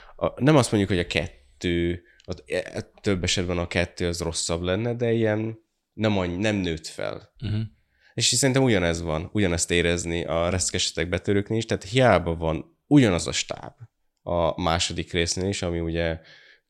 a, nem azt mondjuk, hogy a kettő, a, több esetben a kettő az rosszabb lenne, de ilyen nem, nem nőtt fel. Uh-huh. És így, szerintem ugyanez van, ugyanezt érezni a reszkesetek esetek betörőknél is, tehát hiába van ugyanaz a stáb a második résznél is, ami ugye